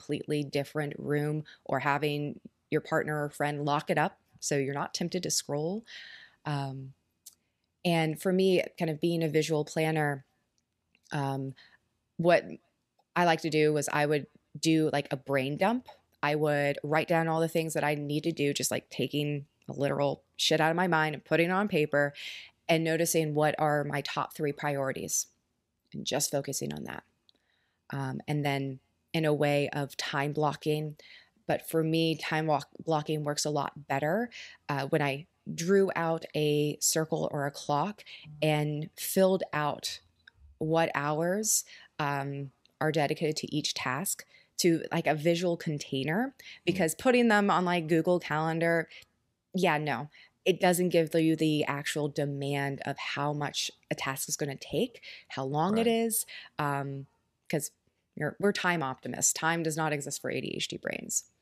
different room or having your partner or friend lock it up so you're not tempted to scroll um, and for me kind of being a visual planner um, what i like to do was i would do like a brain dump i would write down all the things that i need to do just like taking a literal shit out of my mind and putting it on paper and noticing what are my top three priorities and just focusing on that um, and then in a way of time blocking but for me time walk- blocking works a lot better uh, when i drew out a circle or a clock and filled out what hours um, are dedicated to each task to like a visual container because putting them on like Google Calendar, yeah, no, it doesn't give you the, the actual demand of how much a task is going to take, how long right. it is, because um, we're, we're time optimists. Time does not exist for ADHD brains.